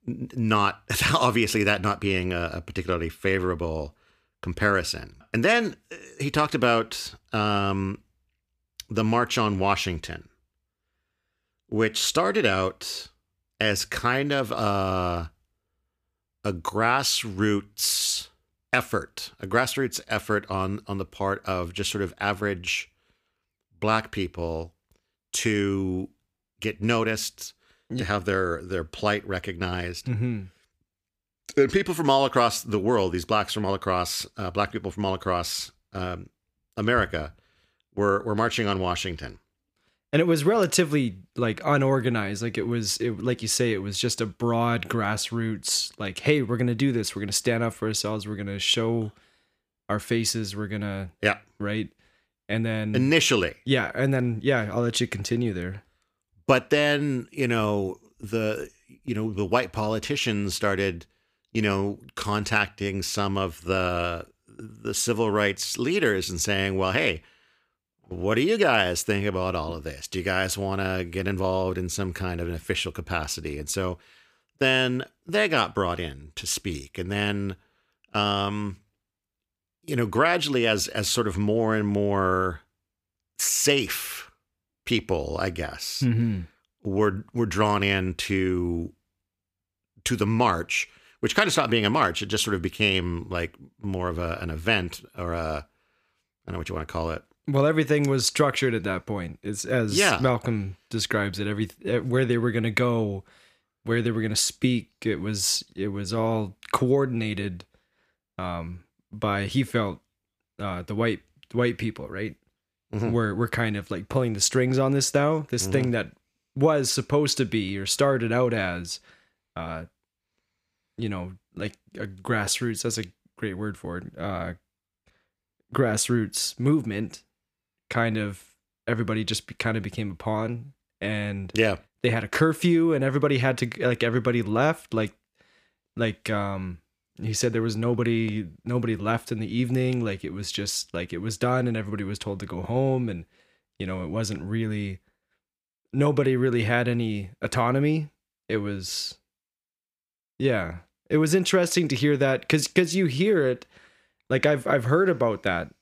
not obviously that not being a, a particularly favorable comparison. And then he talked about um, the March on Washington, which started out as kind of a, a grassroots effort, a grassroots effort on on the part of just sort of average black people to get noticed. To have their their plight recognized, mm-hmm. people from all across the world, these blacks from all across, uh, black people from all across um, America, were were marching on Washington, and it was relatively like unorganized, like it was, it, like you say, it was just a broad grassroots, like, hey, we're gonna do this, we're gonna stand up for ourselves, we're gonna show our faces, we're gonna, yeah, right, and then initially, yeah, and then yeah, I'll let you continue there. But then, you know, the, you know, the white politicians started, you know, contacting some of the, the civil rights leaders and saying, well, hey, what do you guys think about all of this? Do you guys want to get involved in some kind of an official capacity? And so then they got brought in to speak. And then, um, you know, gradually, as, as sort of more and more safe people i guess mm-hmm. were were drawn into to the march which kind of stopped being a march it just sort of became like more of a, an event or a i don't know what you want to call it well everything was structured at that point it's, as yeah. malcolm describes it every where they were going to go where they were going to speak it was it was all coordinated um, by he felt uh, the white the white people right Mm-hmm. We're we're kind of like pulling the strings on this now. This mm-hmm. thing that was supposed to be or started out as, uh, you know, like a grassroots—that's a great word for it. Uh, grassroots movement, kind of everybody just be, kind of became a pawn, and yeah, they had a curfew and everybody had to like everybody left, like, like um he said there was nobody nobody left in the evening like it was just like it was done and everybody was told to go home and you know it wasn't really nobody really had any autonomy it was yeah it was interesting to hear that cuz cuz you hear it like i've i've heard about that